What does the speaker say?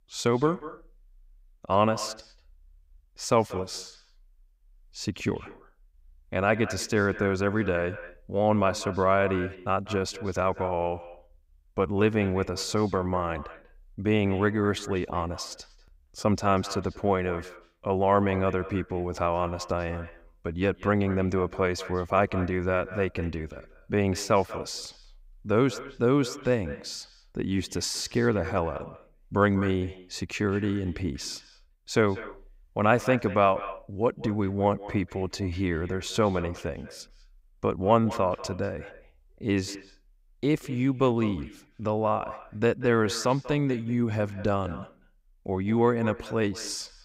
sober, honest, selfless, secure. And I get to stare at those every day, won my sobriety, not just with alcohol but living with a sober mind being rigorously honest sometimes to the point of alarming other people with how honest i am but yet bringing them to a place where if i can do that they can do that being selfless those those things that used to scare the hell out of me bring me security and peace so when i think about what do we want people to hear there's so many things but one thought today is if you believe the lie that there is something that you have done, or you are in a place,